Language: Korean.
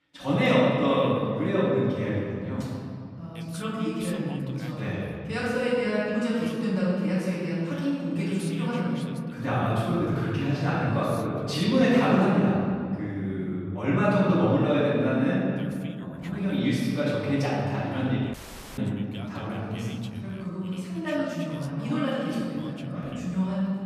전에 없던 유례 없는 계약이거든요. 어, 지금 그렇게 얘기가 들리는 거죠. 네. 계약서에 대한 이 문제가 계속된다면 계약서에 대한 확인 공개도 좀 필요하겠네요. 근데 아마 축구협회도 그렇게 하지는 않을 것 같고요. 질문에 답은 합니다. 그 얼마 정도 머물러야 된다는 어, 평균적 일수가 적해지 않다. 이런 얘기는 답을 하긴 했습니다. 결국 그 부분이 상당히 중요한 이 논란이 계속된다면 네. 중요한